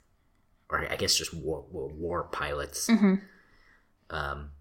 or I guess just war war, war pilots.